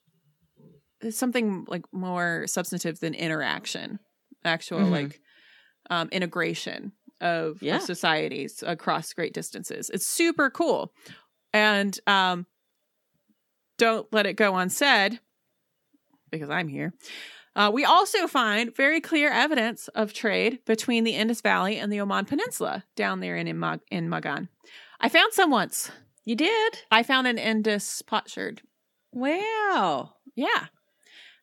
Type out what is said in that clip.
Something like more substantive than interaction, actual mm-hmm. like um, integration of, yeah. of societies across great distances. It's super cool, and um, don't let it go unsaid because I'm here. Uh, we also find very clear evidence of trade between the Indus Valley and the Oman Peninsula down there in Im- in Magan. I found some once. You did. I found an Indus pot shard. Wow. Yeah.